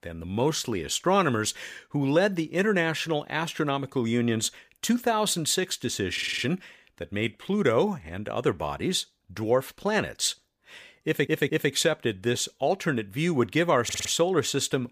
than the mostly astronomers who led the International Astronomical Union's 2006 decision that made Pluto and other bodies dwarf planets. If accepted, this alternate view would give our solar system